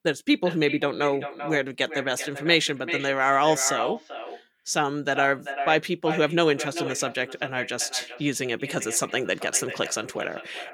There's people who maybe don't know where to get their best information, but then there are also some that are by people who have no interest in the subject and are just using it because it's something that gets them clicks on Twitter. Yeah.